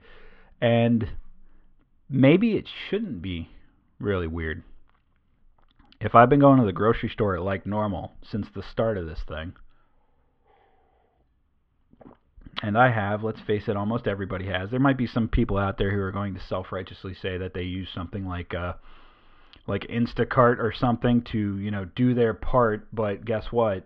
and maybe it shouldn't be really weird. If I've been going to the grocery store like normal since the start of this thing, and I have, let's face it, almost everybody has. There might be some people out there who are going to self-righteously say that they use something like, uh, like Instacart or something to, you know, do their part. But guess what?